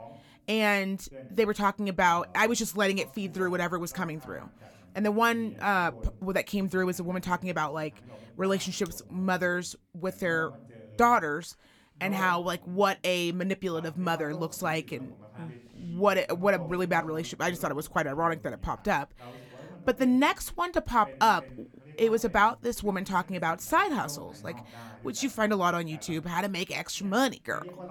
and they were talking about I was just letting it feed through whatever was coming through. And the one uh, p- that came through was a woman talking about like relationships, mothers with their daughters, and how like what a manipulative mother looks like, and mm. what it, what a really bad relationship. I just thought it was quite ironic that it popped up. But the next one to pop up, it was about this woman talking about side hustles, like which you find a lot on YouTube, how to make extra money, girl.